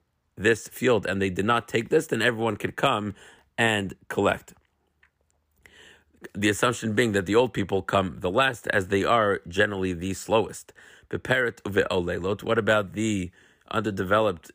this field and they did not take this, then everyone could come and collect the assumption being that the old people come the last as they are generally the slowest what about the underdeveloped